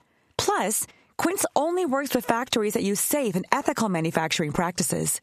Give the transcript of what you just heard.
Plus, Quince only works with factories that use safe and ethical manufacturing practices.